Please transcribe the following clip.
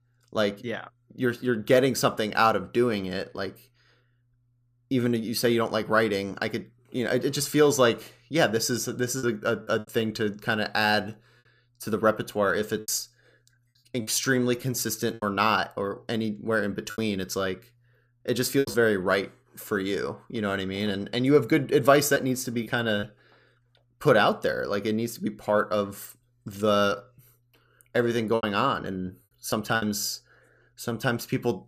like yeah you're you're getting something out of doing it like even if you say you don't like writing I could you know it, it just feels like yeah this is this is a a, a thing to kind of add to the repertoire if it's extremely consistent or not or anywhere in between it's like it just feels very right for you you know what I mean and and you have good advice that needs to be kind of put out there like it needs to be part of the everything going on and sometimes sometimes people